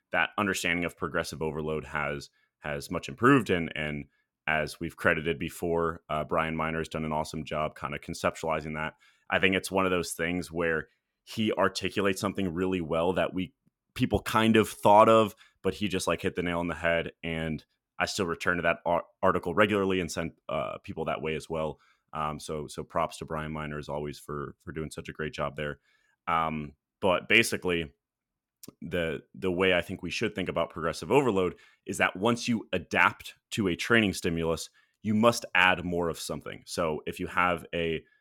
that understanding of progressive overload has has much improved and and as we've credited before uh, brian miner has done an awesome job kind of conceptualizing that I think it's one of those things where he articulates something really well that we people kind of thought of, but he just like hit the nail on the head. And I still return to that ar- article regularly and send uh, people that way as well. Um, so, so props to Brian Miner as always for for doing such a great job there. Um, but basically, the the way I think we should think about progressive overload is that once you adapt to a training stimulus, you must add more of something. So if you have a